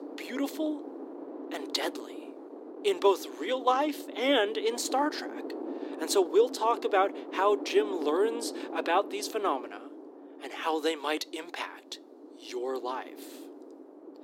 beautiful and deadly in both real life and in Star Trek. And so we'll talk about how Jim learns about these phenomena. And how they might impact your life.